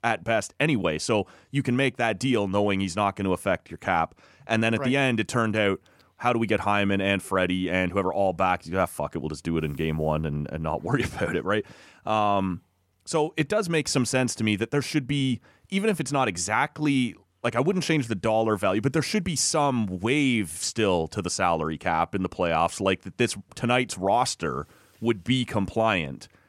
at best anyway. So you can make that deal knowing he's not going to affect your cap, and then at right. the end it turned out how do we get hyman and Freddie and whoever all back? yeah, fuck it, we'll just do it in game one and, and not worry about it, right? Um, so it does make some sense to me that there should be, even if it's not exactly, like, i wouldn't change the dollar value, but there should be some wave still to the salary cap in the playoffs, like that this tonight's roster would be compliant